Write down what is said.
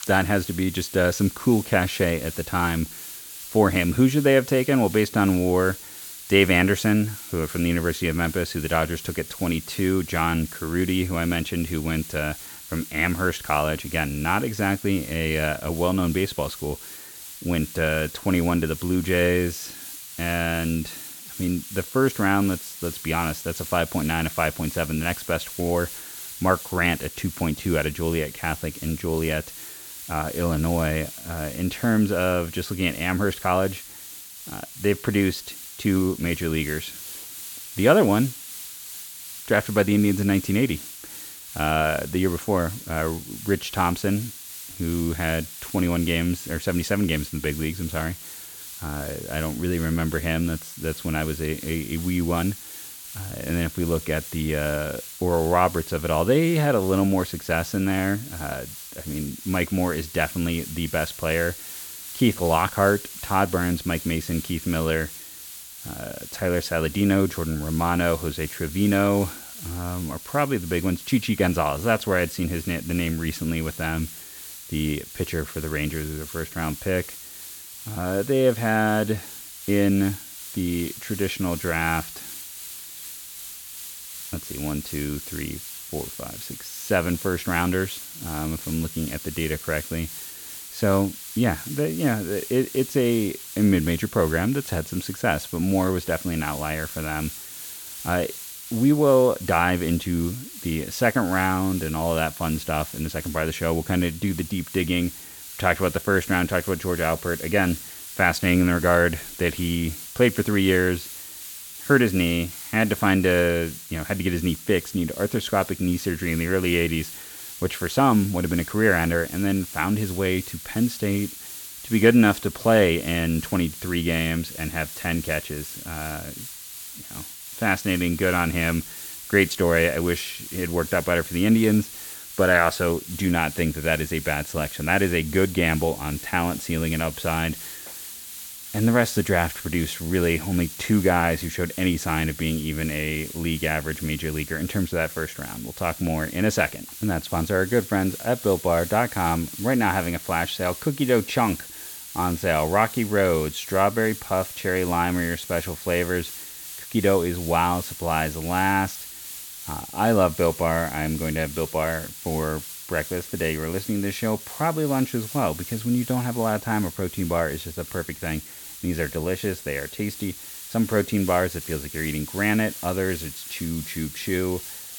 That has to be just uh, some cool cachet at the time for him. Who should they have taken? Well, based on war, Dave Anderson, who are from the University of Memphis, who the Dodgers took at 22, John Caruti, who I mentioned, who went uh, from Amherst College, again, not exactly a, uh, a well-known baseball school, went uh, 21 to the Blue Jays, and i mean the first round let's, let's be honest that's a 5.9 a 5.7 the next best war mark grant a 2.2 out of joliet catholic in joliet uh, illinois uh, in terms of just looking at amherst college uh, they've produced two major leaguers the other one drafted by the indians in 1980 uh, the year before uh, rich thompson who had 21 games or 77 games in the big leagues i'm sorry uh, I don't really remember him. That's, that's when I was a, a, a wee one. Uh, and then if we look at the uh, Oral Roberts of it all, they had a little more success in there. Uh, I mean, Mike Moore is definitely the best player. Keith Lockhart, Todd Burns, Mike Mason, Keith Miller, uh, Tyler Saladino, Jordan Romano, Jose Trevino um, are probably the big ones. Chichi Gonzalez. That's where I'd seen his na- the name recently with them. The pitcher for the Rangers was a first round pick. Uh, they have had in the traditional draft. Let's see, one, two, three, four, five, six, seven first rounders. Um, if I'm looking at the data correctly. So yeah, the, yeah, the, it, it's a, a mid-major program that's had some success, but Moore was definitely an outlier for them. Uh, we will dive into the second round and all of that fun stuff in the second part of the show. We'll kind of do the deep digging talked about the first round talked about george albert again fascinating in the regard that he played for three years hurt his knee had to find a you know had to get his knee fixed needed arthroscopic knee surgery in the early 80s which for some would have been a career ender and then found his way to penn state to be good enough to play in 23 games and have 10 catches uh, you know fascinating good on him great story i wish it worked out better for the indians but i also do not think that that is a bad selection that is a good gamble on talent ceiling and upside and the rest of the draft produced really only two guys who showed any sign of being even a league average major leaguer in terms of that first round we'll talk more in a second and that's sponsor, our good friends at BuiltBar.com. right now having a flash sale cookie dough chunk on sale rocky road strawberry puff cherry lime are your special flavors cookie dough is while supplies last uh, I love Bilt Bar. I'm going to have Bilt Bar for breakfast the day you're listening to this show, probably lunch as well, because when you don't have a lot of time, a protein bar is just a perfect thing. And these are delicious. They are tasty. Some protein bars, it feels like you're eating granite. Others, it's chew, chew, chew,